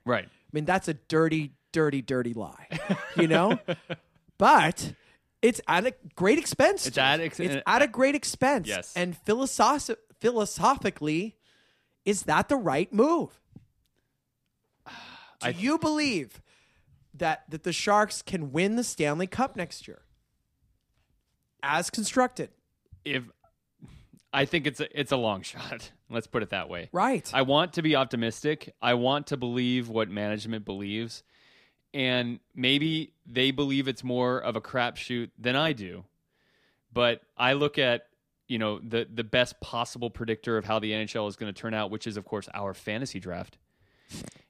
right i mean that's a dirty dirty dirty lie you know but it's at a great expense. It's at, ex- it's at a great expense. Yes, and philosoph- philosophically, is that the right move? Do th- you believe that that the Sharks can win the Stanley Cup next year as constructed? If I think it's a, it's a long shot, let's put it that way. Right. I want to be optimistic. I want to believe what management believes. And maybe they believe it's more of a crap shoot than I do, but I look at you know the the best possible predictor of how the NHL is going to turn out, which is of course our fantasy draft